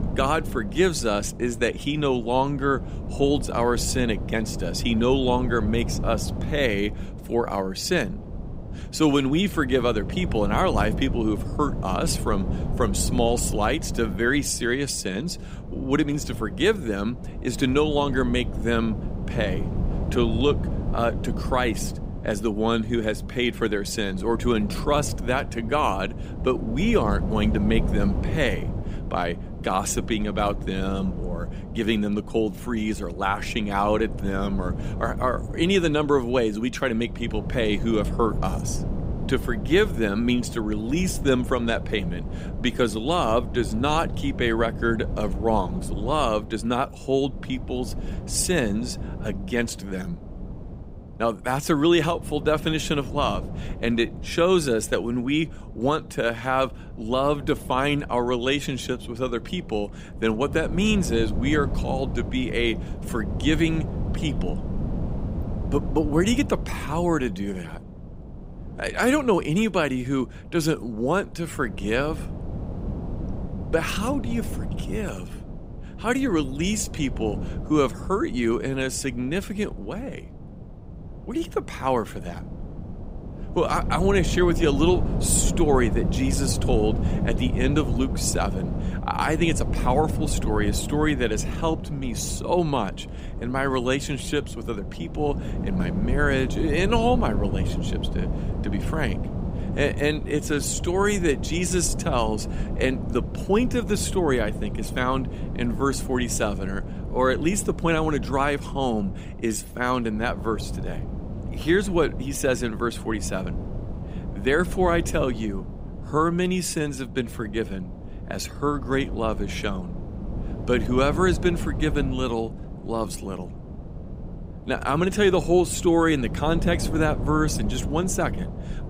God forgives us is that He no longer holds our sin against us. He no longer makes us pay for our sin. So when we forgive other people in our life, people who have hurt us from, from small slights to very serious sins, what it means to forgive them is to no longer make them pay, to look uh, to Christ. As the one who has paid for their sins, or to entrust that to God, but we aren't going to make them pay by gossiping about them, or giving them the cold freeze, or lashing out at them, or, or, or any of the number of ways we try to make people pay who have hurt us. To forgive them means to release them from that payment, because love does not keep a record of wrongs, love does not hold people's sins against them. Now, that's a really helpful definition of love. And it shows us that when we want to have love define our relationships with other people, then what that means is we are called to be a forgiving people. But, but where do you get the power to do that? I, I don't know anybody who doesn't want to forgive. But how do you forgive? How do you release people who have hurt you in a significant way? Where do you get the power for that? Well, I, I want to share with you a little story that Jesus told at the end of Luke 7. I think it's a powerful story, a story that has helped me so much in my relationships with other people, in my marriage, in all my relationships, to, to be frank. And, and it's a story that Jesus tells. And the point of the story, I think, is found in verse 47, or, or at least the point I want to drive home is found in that verse today. Here's what he says in verse 47. Therefore, I tell you, her many sins have been forgiven as her great love is shown. But whoever has been forgiven little loves little. Now, I'm going to tell you the whole story and the context for that verse in just one second.